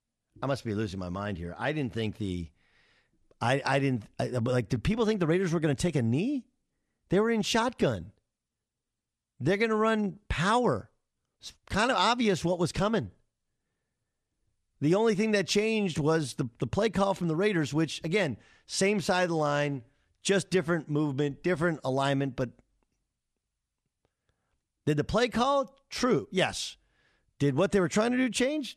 I must be losing my mind here. I didn't think the... I, I didn't... I, like, do did people think the Raiders were going to take a knee? They were in shotgun. They're going to run power it's kind of obvious what was coming the only thing that changed was the, the play call from the raiders which again same side of the line just different movement different alignment but did the play call true yes did what they were trying to do change